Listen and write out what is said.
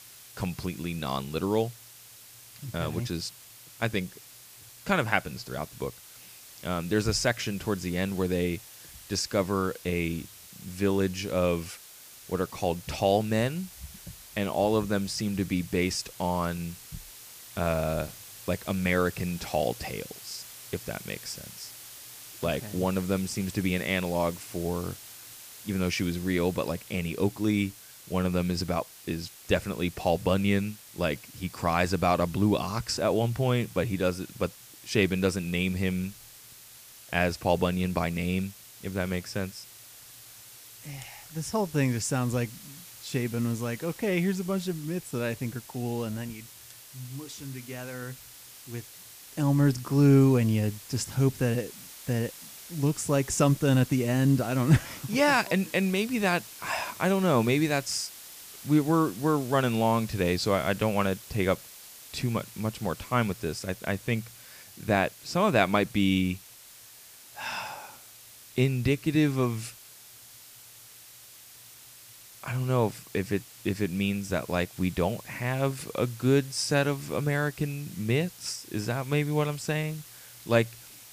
completely non-literal, okay. uh, which is, I think, kind of happens throughout the book. Um, there's a section towards the end where they discover a village of what are called tall men, and all of them seem to be based on, uh, like American tall tales. If that makes sense, like okay. one of them seems to be an analog for even though she was real but like annie oakley one of them is about is definitely paul bunyan like he cries about a blue ox at one point but he does but shaban doesn't name him as paul bunyan by name if that makes sense this whole thing just sounds like Shabin was like okay here's a bunch of myths that i think are cool and then you mush them together with elmer's glue and you just hope that it that it- Looks like something at the end. I don't. know. yeah, and and maybe that. I don't know. Maybe that's we, we're we're running long today, so I, I don't want to take up too much much more time with this. I I think that some of that might be indicative of. I don't know if if it if it means that like we don't have a good set of American myths. Is that maybe what I'm saying? Like